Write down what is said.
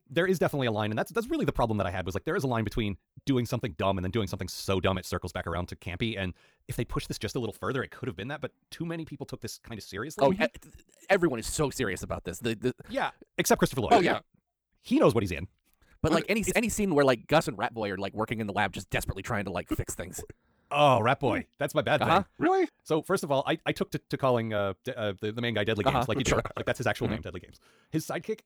there is definitely a line, and that's that's really the problem that I had was like there is a line between doing something dumb and then doing something so dumb it circles back around to campy. And if they pushed this just a little further, it could have been that, but too many people took this kind of seriously. Oh yeah. Everyone is so serious about this. The the Yeah. Except Christopher Lloyd. Oh, yeah. yeah he knows what he's in but like any it's... any scene where like gus and ratboy are like working in the lab just desperately trying to like fix things oh ratboy that's my bad uh-huh. thing. really so first of all i i took to, to calling uh, De- uh the, the main guy deadly games uh-huh. like you do. sure like that's his actual mm-hmm. name deadly games his sidekick